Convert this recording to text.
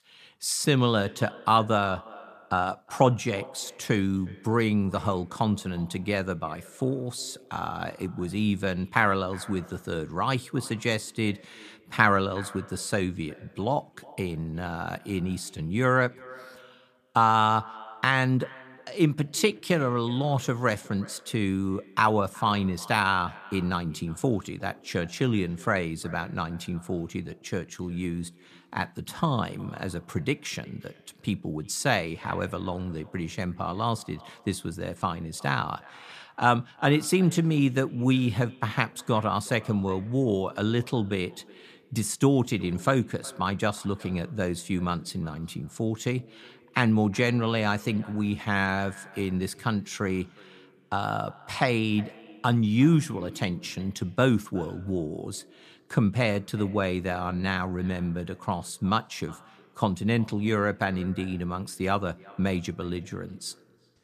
similar to other uh, projects to bring the whole continent together by force. Uh, it was even parallels with the Third Reich were suggested, parallels with the Soviet bloc in uh, in Eastern Europe, uh, and. In particular, a lot of reference to our finest hour in 1940, that Churchillian phrase about 1940 that Churchill used at the time as a prediction that people would say, however long the British Empire lasted, this was their finest hour. Um, and it seemed to me that we have perhaps got our Second World War a little bit distorted in focus by just looking at those few months in 1940. And more generally, I think we have in this country uh, paid unusual attention to both world wars compared to the way they are now remembered across much of continental Europe and indeed amongst the other major belligerents.